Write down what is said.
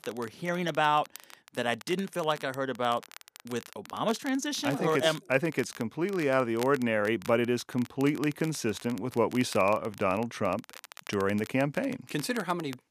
that we're hearing about that I didn't feel like I heard about with Obama's transition. I think, or, it's, am, I think it's completely out of the ordinary, but it is completely consistent with what we saw of Donald Trump. During the campaign, consider how many